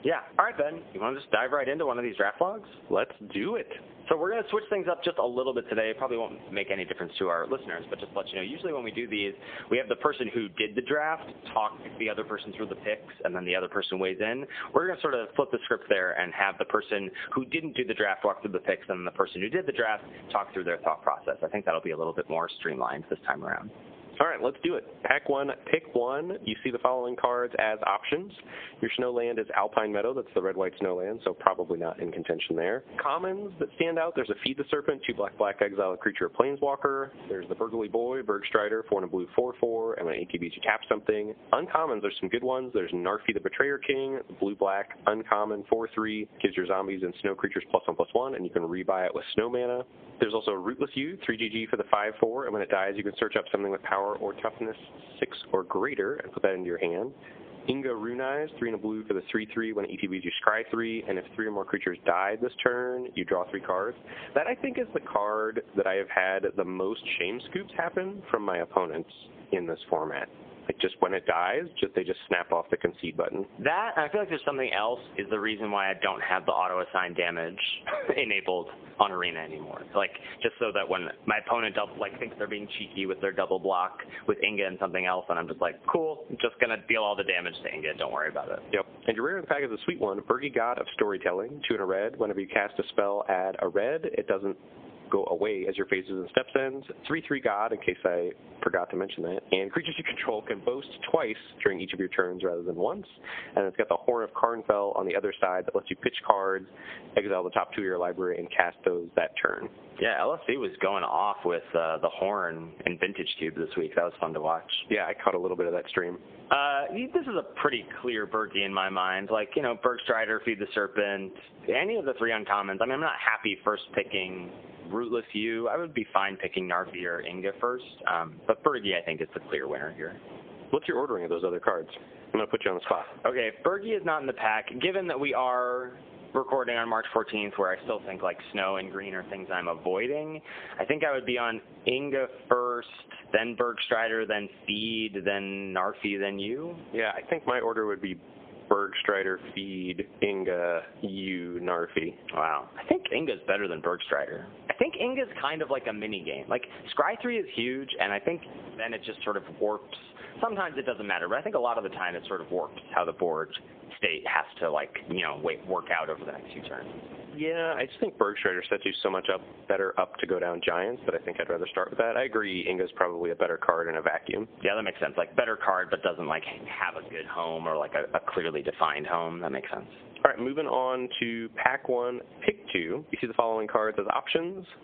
Yeah, all right, Ben, you want to just dive right into one of these draft logs. Let's do it. So, we're going to switch things up just a little bit today. It probably won't make any difference to our listeners, but just to let you know, usually when we do these, we have the person who did the draft talk the other person through the picks and then the other person weighs in. We're going to sort of flip the script there and have the person who didn't do the draft walk through the picks and then the person who did the draft talk through their thought process. I think that'll be a little bit more streamlined this time around. All right, let's do it. Pack one, pick one. You see the following cards as options. Your snow land is Alpine Meadow. That's the red white snow land. So probably not in contention there. Commons that stand out. There's a Feed the Serpent, two black black exile a creature Plains Planeswalker. There's the Burglary Boy, Bergstrider, four and a blue, four, four. And when ATBs you tap something. Uncommons There's some good ones. There's Narfi the Betrayer King, blue black, uncommon, four, three. Gives your zombies and snow creatures plus one plus one. And you can rebuy it with snow mana. There's also a rootless you three GG for the five four, and when it dies, you can search up something with power or toughness six or greater and put that into your hand. Inga Runes three and a blue for the three three. When it ETBs you scry three, and if three or more creatures died this turn, you draw three cards. That I think is the card that I have had the most shame scoops happen from my opponents in this format. Like just when it dies, just they just snap off the concede button. That I feel like there's something else is the reason why I don't have the auto assigned damage enabled. On arena anymore, like just so that when my opponent double like thinks they're being cheeky with their double block with Inga and something else, and I'm just like, cool, i'm just gonna deal all the damage to Inga. Don't worry about it. Yep, and your rare in the pack is a sweet one, Bergy God of Storytelling, two in a red. Whenever you cast a spell, add a red. It doesn't go away as your phases and steps end. Three, three God. In case I forgot to mention that, and creatures you control can boast twice during each of your turns rather than once. And it's got the Horn of Carnfell on the other side that lets you pitch cards. Exile the top two of your library and cast those that turn. Yeah, LSV was going off with uh, the horn and vintage cube this week. That was fun to watch. Yeah, I caught a little bit of that stream. Uh, this is a pretty clear Bergy in my mind. Like you know, Bergstrider, Feed the Serpent, any of the three uncommons. I mean, I'm not happy first picking Rootless You. I would be fine picking Narfi or Inga first. Um, but Bergy, I think, is the clear winner here. What's your ordering of those other cards? I'm going to put you on the spot. okay, if Bergy is not in the pack, given that we are. Recording on March 14th, where I still think like snow and green are things I'm avoiding. I think I would be on Inga first, then Bergstrider, then Feed, then Narfi, then you. Yeah, I think my order would be Bergstrider, Feed, Inga, you, Narfi. Wow. I think Inga is better than Bergstrider. I think Inga is kind of like a mini game. Like Scry 3 is huge, and I think then it just sort of warps. Sometimes it doesn't matter, but I think a lot of the time it sort of warps how the board. State has to like, you know, wait, work out over the next few turns. Yeah, I just think Bergstrader sets you so much up, better up to go down giants that I think I'd rather start with that. I agree, Inga's probably a better card in a vacuum. Yeah, that makes sense. Like, better card, but doesn't like have a good home or like a, a clearly defined home. That makes sense. All right, moving on to pack one, pick two. You see the following cards as options